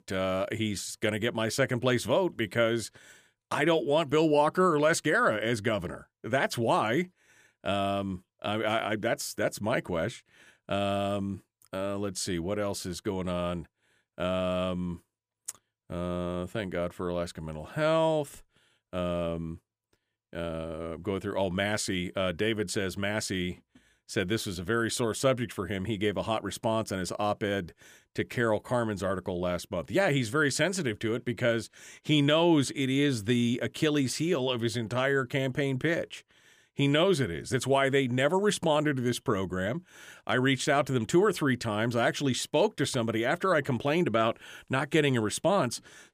uh, he's going to get my second place vote because I don't want Bill Walker or Les Guerra as governor. That's why. Um, I, I, I that's that's my question. Um, uh, let's see what else is going on. Um. Uh, thank God for Alaska Mental Health. Um uh go through all oh, Massey. Uh, David says Massey said this was a very sore subject for him. He gave a hot response on his op-ed to Carol Carmen's article last month. Yeah, he's very sensitive to it because he knows it is the Achilles heel of his entire campaign pitch. He knows it is. That's why they never responded to this program. I reached out to them two or three times. I actually spoke to somebody after I complained about not getting a response.